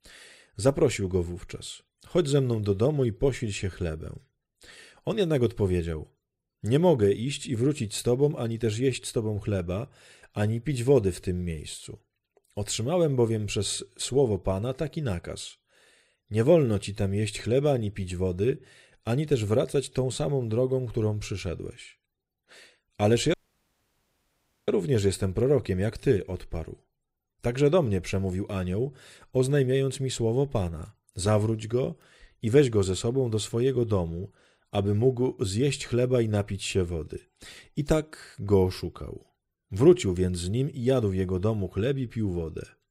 Zaprosił go wówczas. Chodź ze mną do domu i posił się chlebę. On jednak odpowiedział: Nie mogę iść i wrócić z tobą, ani też jeść z tobą chleba, ani pić wody w tym miejscu. Otrzymałem bowiem przez słowo Pana taki nakaz. Nie wolno ci tam jeść chleba ani pić wody ani też wracać tą samą drogą, którą przyszedłeś. Ależ ja również jestem prorokiem, jak ty, odparł. Także do mnie przemówił anioł, oznajmiając mi słowo Pana. Zawróć go i weź go ze sobą do swojego domu, aby mógł zjeść chleba i napić się wody. I tak go oszukał. Wrócił więc z nim i jadł w jego domu chleb i pił wodę.